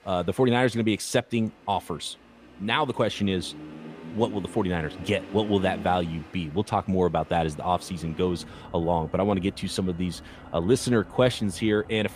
uh, the 49ers are going to be accepting offers now the question is what will the 49ers get what will that value be we'll talk more about that as the offseason goes along but i want to get to some of these uh, listener questions here and a